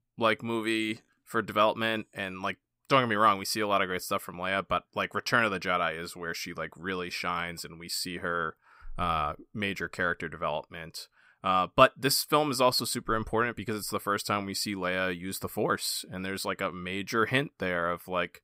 like movie for development. And like, don't get me wrong, we see a lot of great stuff from Leia, but like Return of the Jedi is where she like really shines, and we see her. Uh, major character development, Uh but this film is also super important because it's the first time we see Leia use the Force, and there's like a major hint there of like